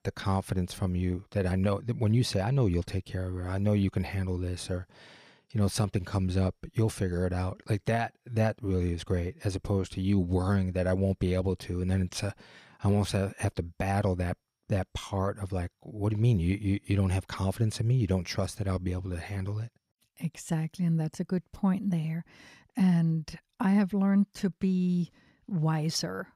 the confidence from you that i know that when you say i know you'll take care of her, i know you can handle this or you know something comes up you'll figure it out like that that really is great as opposed to you worrying that i won't be able to and then it's a, i almost have to battle that that part of like what do you mean you, you you don't have confidence in me you don't trust that i'll be able to handle it exactly and that's a good point there and I have learned to be wiser